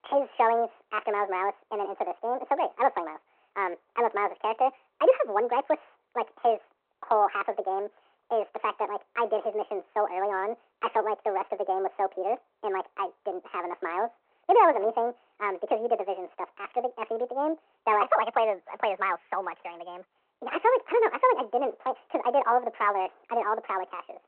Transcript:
his showings after miles morales and then into this game is so great. i love playing miles. Um, i loved miles' character. i do have one gripe with like his whole half of the game is the fact that like I did his mission so early on. I felt like the rest of the game was so Peter and like I didn't have enough miles. Maybe that was a me thing um because you did the vision stuff after the after you beat the game that like I felt like I played a, I played his Miles so much during the game. Yeah, I felt like I don't know. I felt like I didn't play cuz I did all of the prowler. I did all the prowler caches,